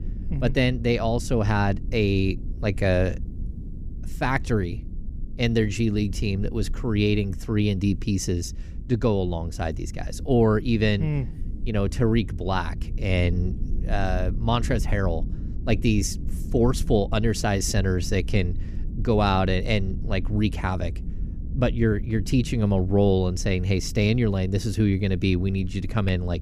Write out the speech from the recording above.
but then they also had a like a factory in their G League team that was creating three and D pieces to go alongside these guys, or even. Mm. You know, Tariq Black and uh, Montrez Harrell, like these forceful, undersized centers that can go out and, and like wreak havoc. But you're you're teaching them a role and saying, "Hey, stay in your lane. This is who you're going to be. We need you to come in,